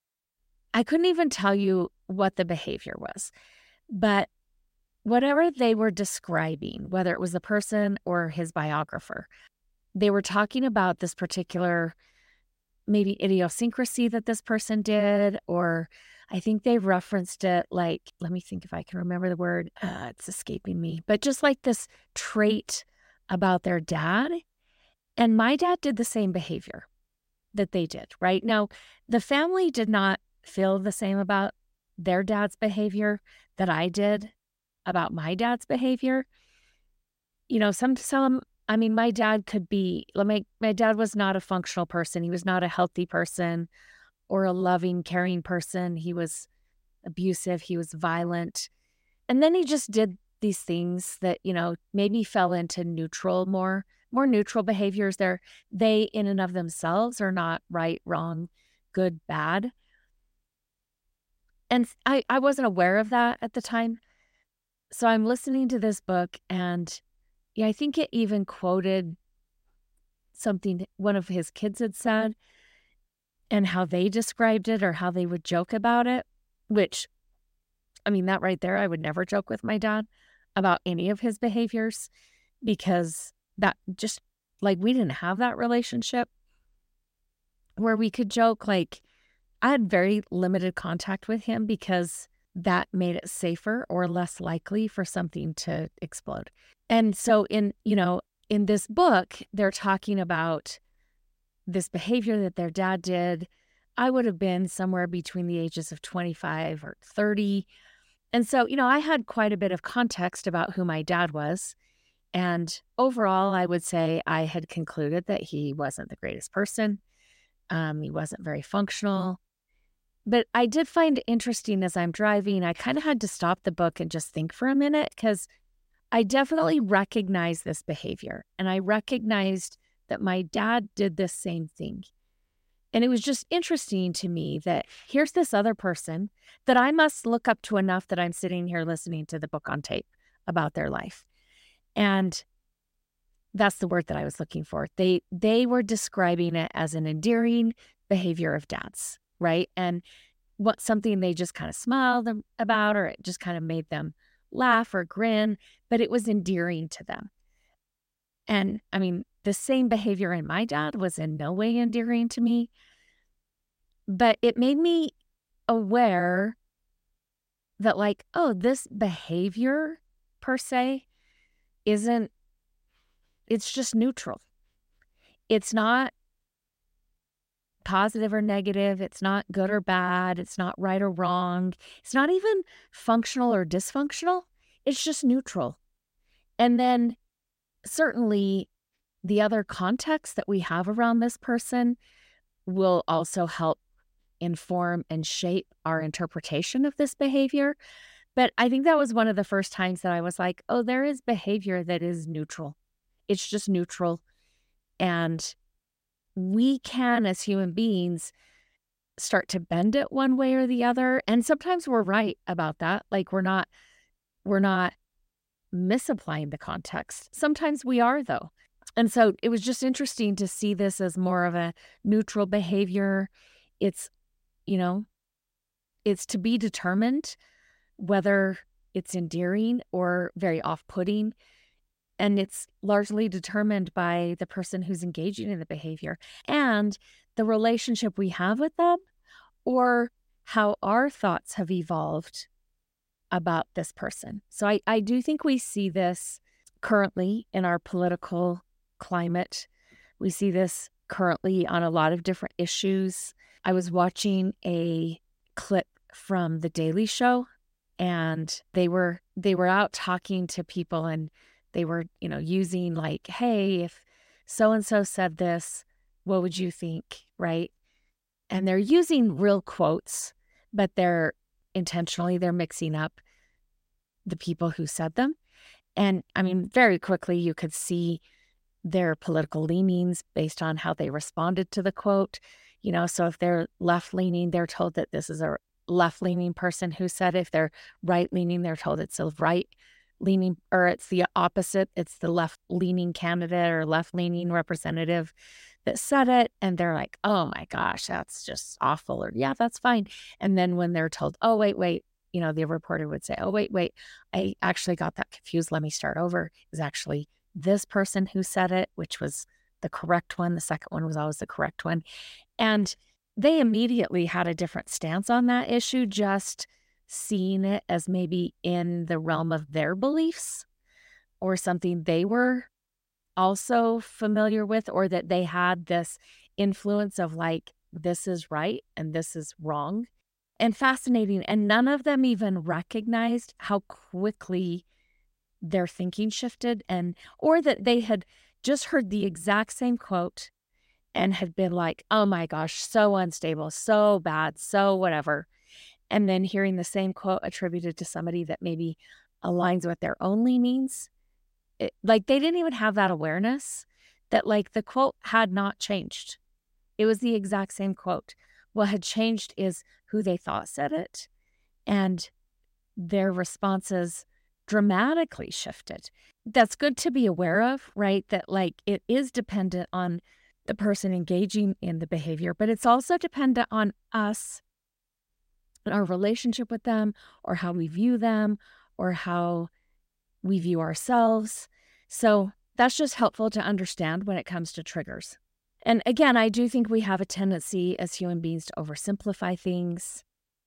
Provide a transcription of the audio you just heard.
I couldn't even tell you what the behavior was. But whatever they were describing, whether it was the person or his biographer, they were talking about this particular maybe idiosyncrasy that this person did or. I think they referenced it like, let me think if I can remember the word. Uh, it's escaping me, but just like this trait about their dad. And my dad did the same behavior that they did, right? Now, the family did not feel the same about their dad's behavior that I did about my dad's behavior. You know, some, some, I mean, my dad could be, let like me, my, my dad was not a functional person, he was not a healthy person. Or a loving, caring person. He was abusive. He was violent. And then he just did these things that, you know, maybe fell into neutral more, more neutral behaviors. There, they in and of themselves are not right, wrong, good, bad. And I, I wasn't aware of that at the time. So I'm listening to this book, and yeah, I think it even quoted something one of his kids had said and how they described it or how they would joke about it which i mean that right there i would never joke with my dad about any of his behaviors because that just like we didn't have that relationship where we could joke like i had very limited contact with him because that made it safer or less likely for something to explode and so in you know in this book they're talking about this behavior that their dad did, I would have been somewhere between the ages of 25 or 30. And so, you know, I had quite a bit of context about who my dad was. And overall, I would say I had concluded that he wasn't the greatest person. Um, he wasn't very functional. But I did find it interesting as I'm driving, I kind of had to stop the book and just think for a minute because I definitely recognized this behavior and I recognized. That my dad did the same thing. And it was just interesting to me that here's this other person that I must look up to enough that I'm sitting here listening to the book on tape about their life. And that's the word that I was looking for. They they were describing it as an endearing behavior of dance, right? And what something they just kind of smiled about or it just kind of made them laugh or grin, but it was endearing to them. And I mean, the same behavior in my dad was in no way endearing to me. But it made me aware that, like, oh, this behavior per se isn't, it's just neutral. It's not positive or negative. It's not good or bad. It's not right or wrong. It's not even functional or dysfunctional. It's just neutral. And then certainly, the other context that we have around this person will also help inform and shape our interpretation of this behavior but i think that was one of the first times that i was like oh there is behavior that is neutral it's just neutral and we can as human beings start to bend it one way or the other and sometimes we're right about that like we're not we're not misapplying the context sometimes we are though and so it was just interesting to see this as more of a neutral behavior. It's, you know, it's to be determined whether it's endearing or very off putting. And it's largely determined by the person who's engaging in the behavior and the relationship we have with them or how our thoughts have evolved about this person. So I, I do think we see this currently in our political climate. We see this currently on a lot of different issues. I was watching a clip from the Daily Show and they were they were out talking to people and they were, you know, using like hey, if so and so said this, what would you think, right? And they're using real quotes, but they're intentionally they're mixing up the people who said them. And I mean, very quickly you could see their political leanings based on how they responded to the quote you know so if they're left leaning they're told that this is a left leaning person who said it. if they're right leaning they're told it's a right leaning or it's the opposite it's the left leaning candidate or left leaning representative that said it and they're like oh my gosh that's just awful or yeah that's fine and then when they're told oh wait wait you know the reporter would say oh wait wait i actually got that confused let me start over is actually this person who said it, which was the correct one, the second one was always the correct one. And they immediately had a different stance on that issue, just seeing it as maybe in the realm of their beliefs or something they were also familiar with, or that they had this influence of like, this is right and this is wrong. And fascinating. And none of them even recognized how quickly. Their thinking shifted, and or that they had just heard the exact same quote, and had been like, "Oh my gosh, so unstable, so bad, so whatever," and then hearing the same quote attributed to somebody that maybe aligns with their only means, it, like they didn't even have that awareness that like the quote had not changed; it was the exact same quote. What had changed is who they thought said it, and their responses. Dramatically shifted. That's good to be aware of, right? That like it is dependent on the person engaging in the behavior, but it's also dependent on us and our relationship with them or how we view them or how we view ourselves. So that's just helpful to understand when it comes to triggers. And again, I do think we have a tendency as human beings to oversimplify things.